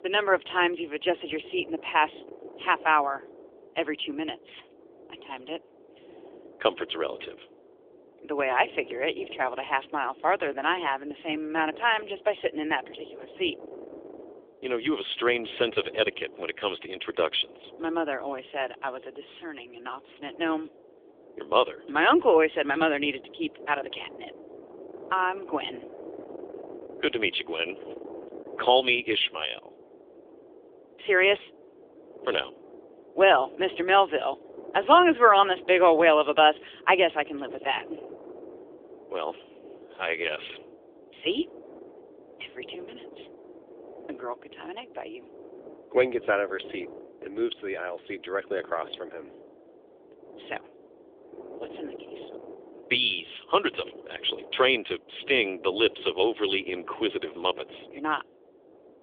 The number of times you've adjusted your seat in the past half hour every two minutes. I timed it. Comfort's relative. The way I figure it, you've traveled a half mile farther than I have in the same amount of time just by sitting in that particular seat. You know, you have a strange sense of etiquette when it comes to introductions. My mother always said I was a discerning and obstinate gnome. Your mother. My uncle always said my mother needed to keep out of the catnip. I'm Gwen. Good to meet you, Gwen. Call me Ishmael. Serious? For now. Well, Mr. Melville, as long as we're on this big old whale of a bus, I guess I can live with that. Well, I guess. See? Every two minutes. A girl could time an egg by you. Gwen gets out of her seat and moves to the aisle seat directly across from him. So. What's in the case? Bees, hundreds of them actually, trained to sting the lips of overly inquisitive muppets. You're not